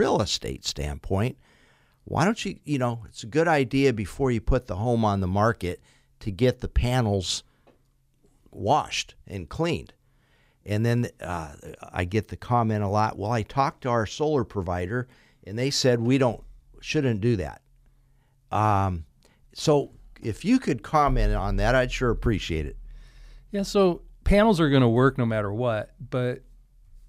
estate standpoint: why don't you? You know, it's a good idea before you put the home on the market to get the panels washed and cleaned and then uh, i get the comment a lot well i talked to our solar provider and they said we don't shouldn't do that um, so if you could comment on that i'd sure appreciate it yeah so panels are going to work no matter what but